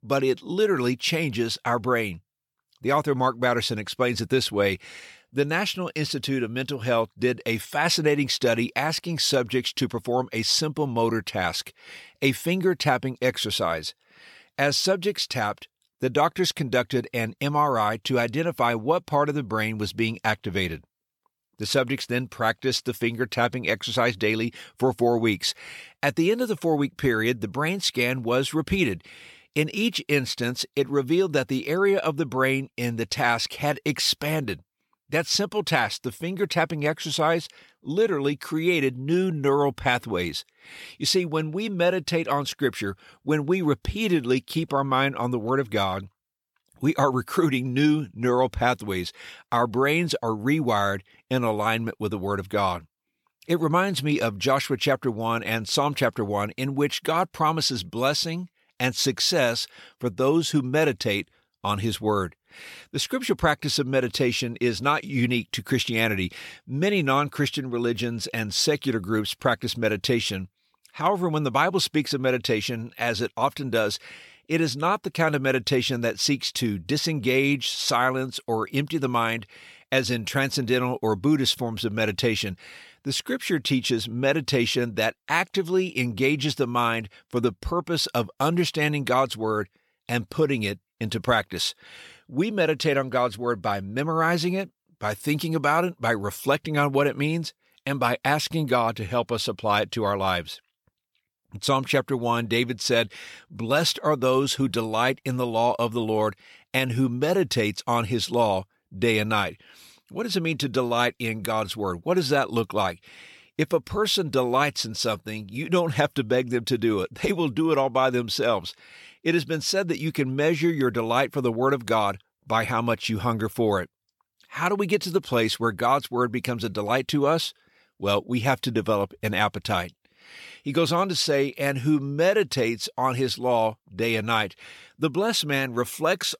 but it literally changes our brain. The author Mark Batterson explains it this way The National Institute of Mental Health did a fascinating study asking subjects to perform a simple motor task, a finger tapping exercise. As subjects tapped, the doctors conducted an MRI to identify what part of the brain was being activated. The subjects then practiced the finger tapping exercise daily for four weeks. At the end of the four week period, the brain scan was repeated. In each instance, it revealed that the area of the brain in the task had expanded. That simple task, the finger tapping exercise, literally created new neural pathways. You see, when we meditate on Scripture, when we repeatedly keep our mind on the Word of God, we are recruiting new neural pathways. Our brains are rewired in alignment with the Word of God. It reminds me of Joshua chapter 1 and Psalm chapter 1, in which God promises blessing and success for those who meditate on His Word. The scriptural practice of meditation is not unique to Christianity. Many non Christian religions and secular groups practice meditation. However, when the Bible speaks of meditation, as it often does, it is not the kind of meditation that seeks to disengage, silence, or empty the mind, as in transcendental or Buddhist forms of meditation. The scripture teaches meditation that actively engages the mind for the purpose of understanding God's word and putting it into practice. We meditate on God's word by memorizing it, by thinking about it, by reflecting on what it means, and by asking God to help us apply it to our lives. In Psalm chapter 1 David said blessed are those who delight in the law of the Lord and who meditates on his law day and night. What does it mean to delight in God's word? What does that look like? If a person delights in something, you don't have to beg them to do it. They will do it all by themselves. It has been said that you can measure your delight for the word of God by how much you hunger for it. How do we get to the place where God's word becomes a delight to us? Well, we have to develop an appetite. He goes on to say, and who meditates on his law day and night. The blessed man reflects